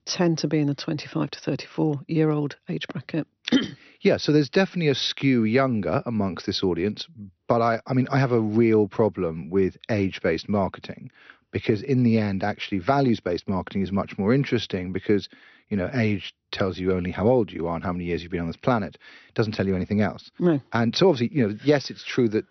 tend to be in the 25 to 34 year old age bracket. yeah, so there's definitely a skew younger amongst this audience. but I, I mean, i have a real problem with age-based marketing because in the end, actually, values-based marketing is much more interesting because, you know, age tells you only how old you are and how many years you've been on this planet. it doesn't tell you anything else. Right. and so obviously, you know, yes, it's true that,